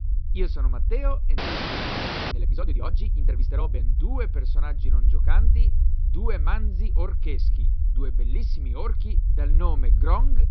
Io sono Matteo e nell'episodio di oggi intervisterò ben due personaggi non giocanti, due manzi orcheschi, due bellissimi orchi dal nome Grong